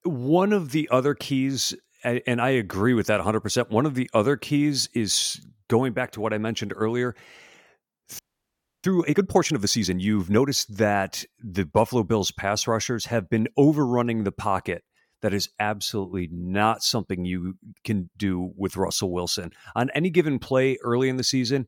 One of the other keys, and I agree with that 100%. One of the other keys is going back to what I mentioned earlier. Through a good portion of the season, you've noticed that the Buffalo Bills pass rushers have been overrunning the pocket that is absolutely not something you can do with russell wilson on any given play early in the season